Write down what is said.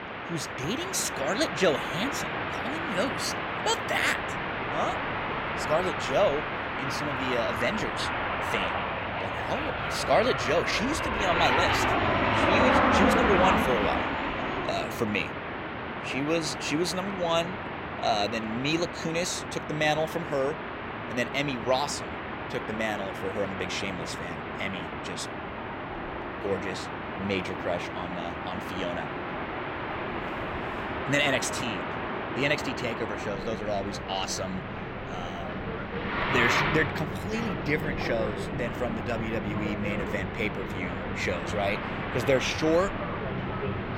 who's dating scarlett johansson colin Yost how about that huh scarlett joe in some of the uh, avengers fame but oh scarlett joe she used to be on my list she was, she was number one for a while uh, for me she was she was number one uh, then mila kunis took the mantle from her and then emmy rossum took the mantle for her i'm a big shameless fan emmy just gorgeous major crush on uh, on fiona and then NXT. The NXT Takeover shows, those are always awesome. Um, they're, sh- they're completely different shows than from the WWE main event pay-per-view shows, right? Because they're short,